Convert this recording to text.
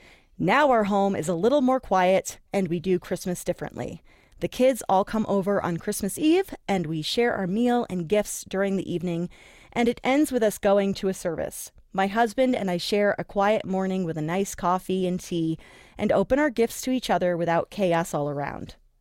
Now our home is a little more quiet, and we do Christmas differently. The kids all come over on Christmas Eve, and we share our meal and gifts during the evening, and it ends with us going to a service. My husband and I share a quiet morning with a nice coffee and tea, and open our gifts to each other without chaos all around.